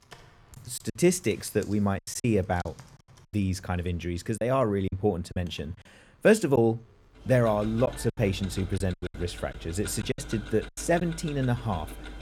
statistics that we might see about these kind of injuries because they are really important to mention first of all there are lots of patients who present with wrist fractures. It's suggested that